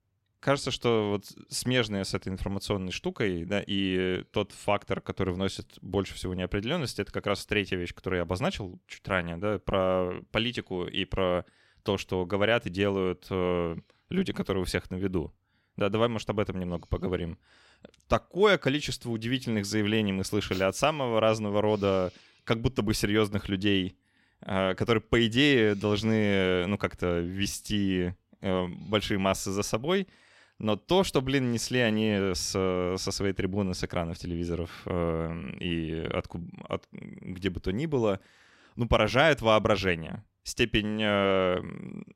Кажется, что вот смежная с этой информационной штукой да, и тот фактор, который вносит больше всего неопределенности, это как раз третья вещь, которую я обозначил чуть ранее, да, про политику и про то, что говорят и делают люди, которые у всех на виду. Да, давай, может, об этом немного поговорим. Такое количество удивительных заявлений мы слышали от самого разного рода как будто бы серьезных людей, которые, по идее, должны ну, как-то вести большие массы за собой, но то, что, блин, несли они со своей трибуны, с экранов телевизоров и от, от, где бы то ни было, ну, поражает воображение.